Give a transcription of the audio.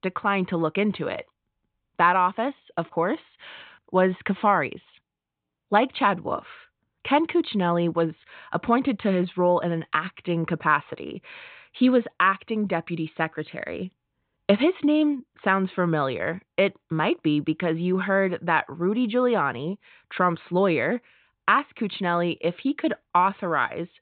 declined to look into it. That office, of course, was Kafari's. Like Chad Wolf, Ken Cuccinelli was appointed to his role in an acting capacity. He was acting deputy secretary. If his name sounds familiar, it might be because you heard that Rudy Giuliani, Trump's lawyer, asked Cuccinelli if he could authorize